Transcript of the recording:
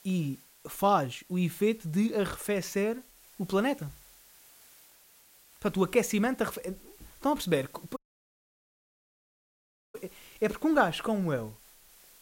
e faz o efeito de arrefecer o planeta. Portanto, o aquecimento. Arrefe... Estão a perceber? É porque um gajo como eu,